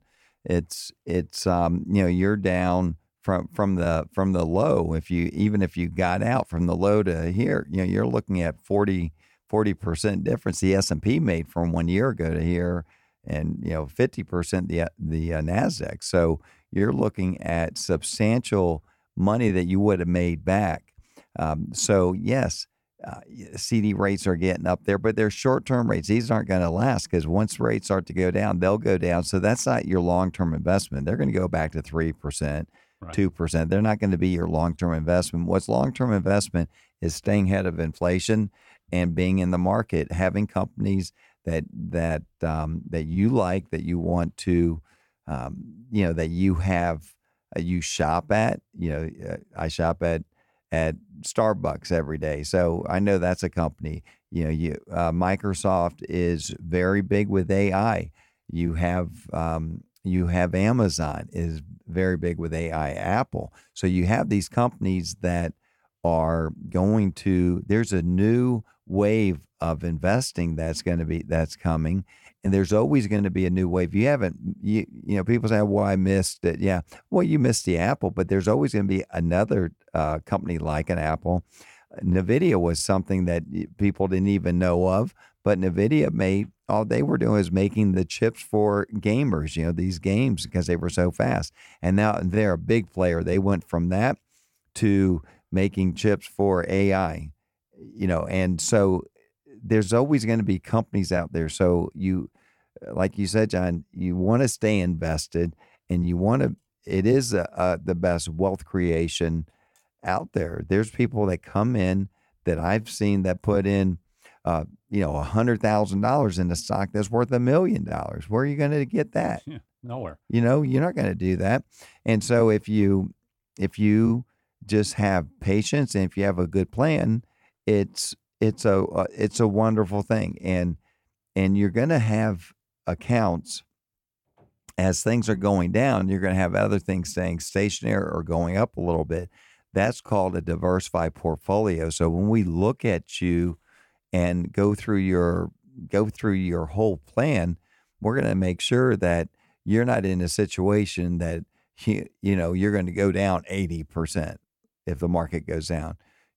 It's it's um, you know you're down from from the from the low. If you even if you got out from the low to here, you know you're looking at forty. Forty percent difference the S and P made from one year ago to here, and you know fifty percent the the uh, Nasdaq. So you're looking at substantial money that you would have made back. Um, so yes, uh, CD rates are getting up there, but they're short term rates. These aren't going to last because once rates start to go down, they'll go down. So that's not your long term investment. They're going to go back to three percent two percent right. they're not going to be your long-term investment what's long-term investment is staying ahead of inflation and being in the market having companies that that um, that you like that you want to um you know that you have uh, you shop at you know i shop at at starbucks every day so i know that's a company you know you uh, microsoft is very big with ai you have um you have Amazon is very big with AI Apple. So you have these companies that are going to, there's a new wave of investing. That's going to be, that's coming and there's always going to be a new wave. You haven't, you, you know, people say, oh, well, I missed it. Yeah. Well, you missed the Apple, but there's always going to be another, uh, company like an Apple. Nvidia was something that people didn't even know of, but Nvidia may, all they were doing is making the chips for gamers, you know, these games, because they were so fast. and now they're a big player. they went from that to making chips for ai, you know, and so there's always going to be companies out there. so you, like you said, john, you want to stay invested and you want to, it is a, a, the best wealth creation out there. there's people that come in that i've seen that put in, uh, you know, a hundred thousand dollars in a stock that's worth a million dollars. Where are you gonna get that? Yeah, nowhere. You know, you're not gonna do that. And so if you if you just have patience and if you have a good plan, it's it's a uh, it's a wonderful thing. And and you're gonna have accounts as things are going down, you're gonna have other things saying stationary or going up a little bit. That's called a diversified portfolio. So when we look at you and go through your go through your whole plan, we're gonna make sure that you're not in a situation that you, you know, you're gonna go down eighty percent if the market goes down.